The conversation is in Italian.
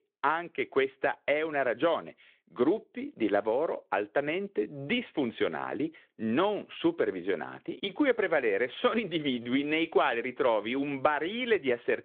anche questa è una ragione. Gruppi di lavoro altamente disfunzionali, non supervisionati, in cui a prevalere sono individui nei quali ritrovi un barile di